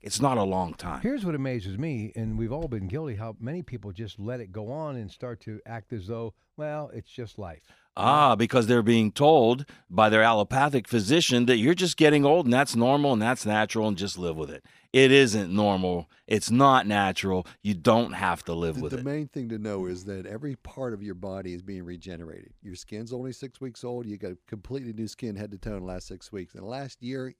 It's not a long time. Here's what amazes me, and we've all been guilty how many people just let it go on and start to act as though, well, it's just life. Ah because they're being told by their allopathic physician that you're just getting old and that's normal and that's natural and just live with it. It isn't normal. It's not natural. You don't have to live the, with the it. The main thing to know is that every part of your body is being regenerated. Your skin's only 6 weeks old. You got completely new skin head to toe in the last 6 weeks. In last year,